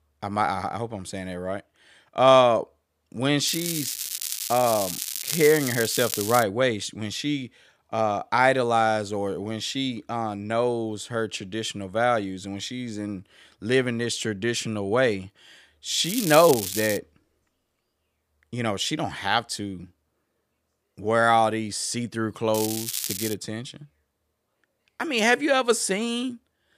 I, might, I hope I'm saying that right. Uh, when she's, um, carrying herself the right way, when she, uh, idolize or when she, uh, knows her traditional values and when she's in living this traditional way, she knows that, you know, she don't have to wear all these see-through clothes to get attention. I mean, have you ever seen